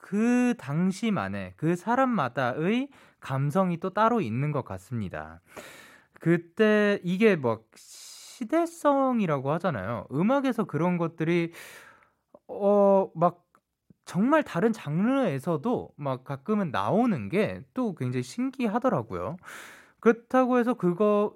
그 당시 만의그 사람마다의 감성이 또 따로 있는 것 같습니다. 그때, 이게 뭐, 시대성이라고 하잖아요. 음악에서 그런 것들이 어막 정말 다른 장르에서도 막 가끔은 나오는 게또 굉장히 신기하더라고요. 그렇다고 해서 그거